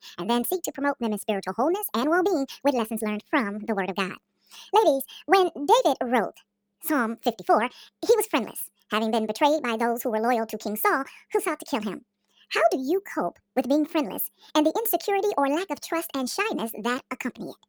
and then seek to promote women's spiritual wholeness and well-being with lessons learned from the word of God. Ladies, when David wrote Psalm 54, he was friendless, having been betrayed by those who were loyal to King Saul who sought to kill him. How do you cope with being friendless? And the insecurity or lack of trust and shyness that accompany it.